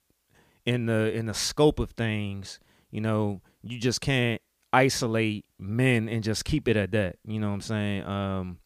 in the in the scope of things, you know you just can't isolate men and just keep it at that. you know what I'm saying um